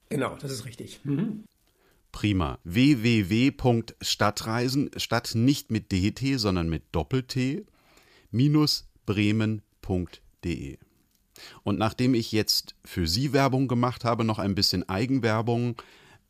Genau, das ist richtig. Mhm. Prima. www.stadtreisen statt nicht mit DT, sondern mit Doppel-t minus bremen.de und nachdem ich jetzt für Sie Werbung gemacht habe, noch ein bisschen Eigenwerbung,